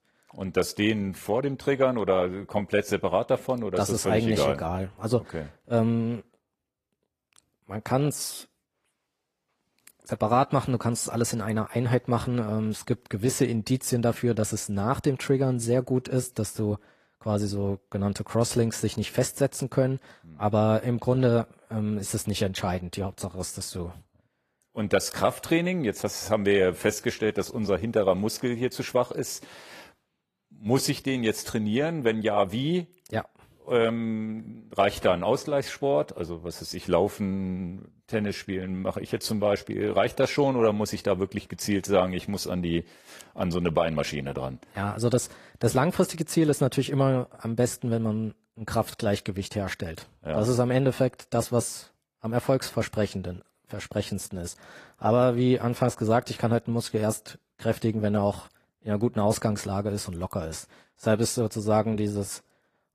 und das Dehnen vor dem Triggern oder komplett separat davon oder das ist das eigentlich egal, egal. also okay. ähm, man kann es separat machen du kannst alles in einer Einheit machen ähm, es gibt gewisse Indizien dafür dass es nach dem Triggern sehr gut ist dass du quasi so genannte Crosslinks sich nicht festsetzen können aber im Grunde ähm, ist es nicht entscheidend die Hauptsache ist dass du und das Krafttraining jetzt das haben wir ja festgestellt dass unser hinterer Muskel hier zu schwach ist muss ich den jetzt trainieren wenn ja wie ja ähm, reicht da ein Ausgleichssport? Also, was ist ich? Laufen, Tennis spielen, mache ich jetzt zum Beispiel. Reicht das schon? Oder muss ich da wirklich gezielt sagen, ich muss an die, an so eine Beinmaschine dran? Ja, also das, das langfristige Ziel ist natürlich immer am besten, wenn man ein Kraftgleichgewicht herstellt. Ja. Das ist am Endeffekt das, was am erfolgsversprechendsten ist. Aber wie anfangs gesagt, ich kann halt einen Muskel erst kräftigen, wenn er auch in einer guten Ausgangslage ist und locker ist. Deshalb das heißt, ist sozusagen dieses,